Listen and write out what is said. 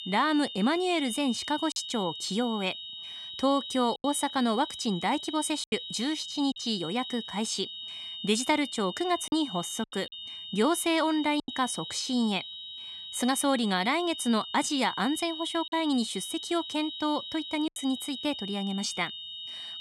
ラーム・エマニュエル前シカゴ市長起用へ。東京・大阪のワクチン大規模接種17日予約開始。デジタル庁9月に発足。行政オンライン化促進へ。菅総理が来月のアジア安全保障会議に出席を検討といったニュースについて取り上げました。